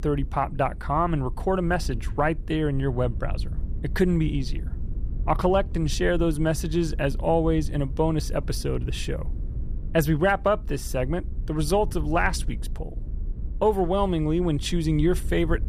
30pop.com and record a message right there in your web browser. It couldn't be easier. I'll collect and share those messages, as always, in a bonus episode of the show. As we wrap up this segment, the results of last week's poll. Overwhelmingly, when choosing your favorite